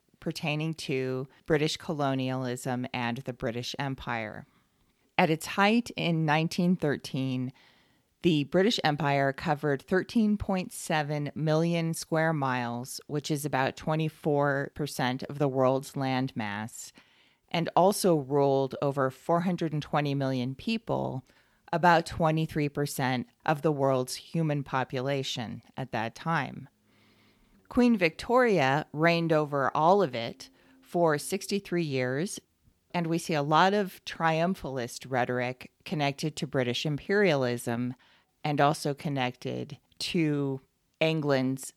pertaining to British colonialism and the British Empire. At its height in 1913, the British Empire covered 13.7 million square miles, which is about 24% of the world's landmass, and also ruled over 420 million people. About 23% of the world's human population at that time. Queen Victoria reigned over all of it for 63 years, and we see a lot of triumphalist rhetoric connected to British imperialism and also connected to England's